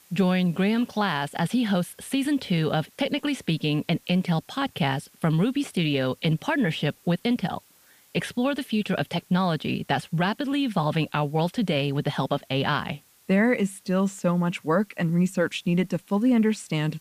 Join Graham Class as he hosts season two of Technically Speaking, an Intel podcast from Ruby Studio in partnership with Intel. Explore the future of technology that's rapidly evolving our world today with the help of AI. There is still so much work and research needed to fully understand